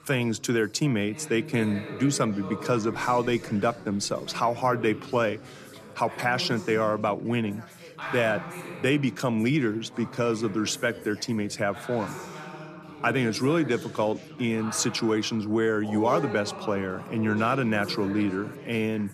things to their teammates. They can do something because of how they conduct themselves, how hard they play, how passionate they are about winning, that they become leaders because of the respect their teammates have for them. I think it's really difficult in situations where you are the best player and you're not a natural leader and